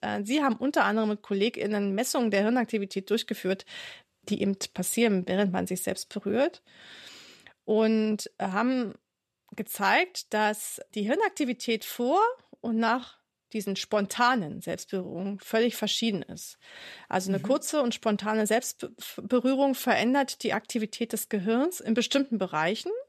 äh, Sie haben unter anderem mit Kolleginnen Messungen der Hirnaktivität durchgeführt, die eben passieren, während man sich selbst berührt. Und haben gezeigt, dass die Hirnaktivität vor und nach diesen spontanen Selbstberührungen völlig verschieden ist. Also mhm. eine kurze und spontane Selbstberührung verändert die Aktivität des Gehirns in bestimmten Bereichen